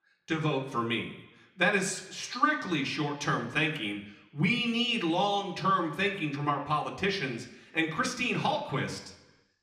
to vote for me. That is strictly short term thinking. We need long term thinking from our politicians, and Christine Holquist